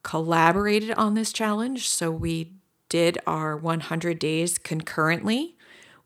collaborated on this challenge, so we did our 100 days concurrently.